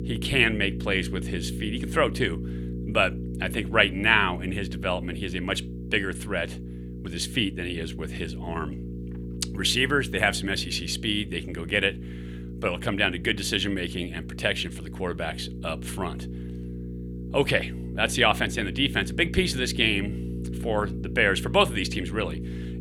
He can make plays with his feet, he can throw too. But I think right now in his development, he is a much bigger threat with his feet than he is with his arm. Receivers, they have some SEC speed, they can go get it, but it'll come down to good decision making and protection for the quarterbacks up front. Okay, that's the offense and the defense. A big piece of this game for the Bears, for both of these teams really,